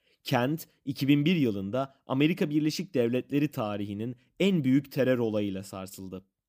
Kent, 2001 yılında Amerika Birleşik Devletleri tarihinin en büyük terör olayıyla sarsıldı.